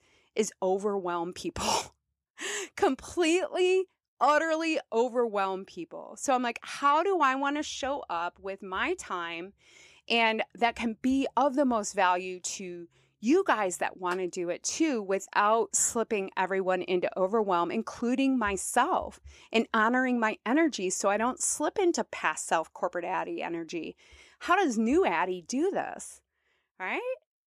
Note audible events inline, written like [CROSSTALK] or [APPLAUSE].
is overwhelm people [LAUGHS] completely Utterly overwhelm people. So I'm like, how do I want to show up with my time? And that can be of the most value to you guys that want to do it too without slipping everyone into overwhelm, including myself and honoring my energy so I don't slip into past self corporate Addy energy. How does new Addy do this? All right?